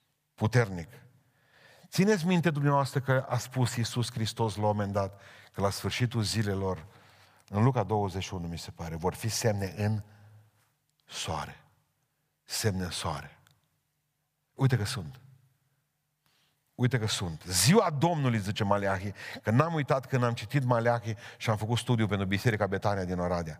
Puternic. Țineți minte dumneavoastră că a spus Iisus Hristos la un moment dat că la sfârșitul zilelor, în Luca 21, mi se pare, vor fi semne în soare. Semne în soare. Uite că sunt. Uite că sunt. Ziua Domnului, zice Maleahie, că n-am uitat când am citit Maleahie și am făcut studiu pentru Biserica Betania din Oradea.